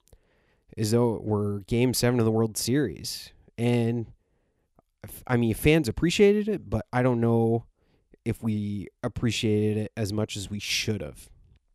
as though it were game seven of the World Series. And I mean, fans appreciated it, but I don't know if we appreciated it as much as we should have.